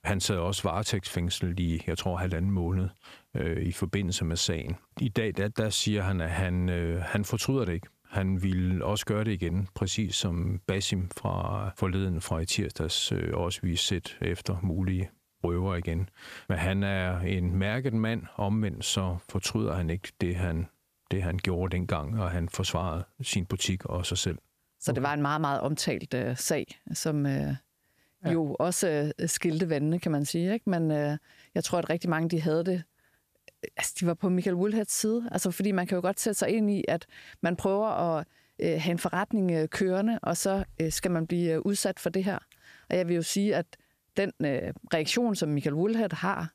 Han sad også varetægtsfængsel i, jeg tror, halvanden måned øh, i forbindelse med sagen. I dag der, der siger han, at han, øh, han fortryder det ikke. Han ville også gøre det igen, præcis som Basim fra forleden fra i tirsdags også vi sætte efter mulige røver igen. Men han er en mærket mand, omvendt så fortryder han ikke det han, det, han gjorde dengang, og han forsvarede sin butik og sig selv. Så det var en meget, meget omtalt uh, sag, som uh, ja. jo også uh, skilte vandene, kan man sige. Ikke? Men uh, jeg tror, at rigtig mange de havde det. De var på Michael Woolhats side, altså fordi man kan jo godt sætte sig ind i, at man prøver at øh, have en forretning øh, kørende, og så øh, skal man blive udsat for det her. Og jeg vil jo sige, at den øh, reaktion, som Michael Woolhat har,